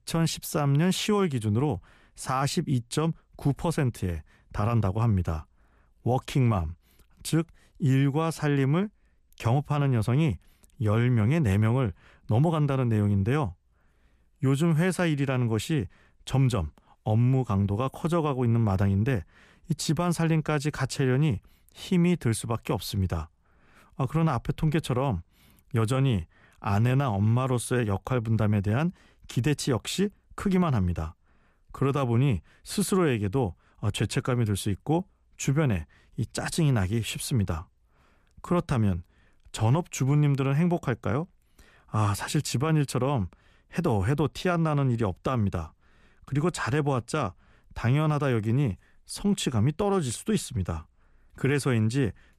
2013년 10월 기준으로 42.9%에 달한다고 합니다. 워킹맘, 즉 일과 살림을 경업하는 여성이 10명에 4명을 넘어간다는 내용인데요. 요즘 회사 일이라는 것이 점점 업무 강도가 커져가고 있는 마당인데 이 집안 살림까지 가채려니 힘이 들 수밖에 없습니다. 아, 그러나 앞에 통계처럼 여전히 아내나 엄마로서의 역할 분담에 대한 기대치 역시 크기만 합니다. 그러다 보니 스스로에게도 아, 죄책감이 들수 있고 주변에 이 짜증이 나기 쉽습니다. 그렇다면 전업 주부님들은 행복할까요? 아 사실 집안일처럼 해도 해도 티안 나는 일이 없다 합니다. 그리고 잘해보았자 당연하다 여기니 성취감이 떨어질 수도 있습니다. 그래서인지